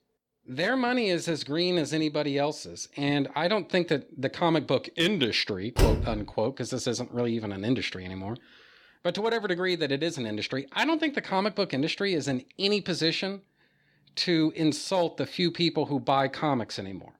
their money is as green as anybody else's and i don't think that the comic book industry quote unquote because this isn't really even an industry anymore but to whatever degree that it is an industry i don't think the comic book industry is in any position to insult the few people who buy comics anymore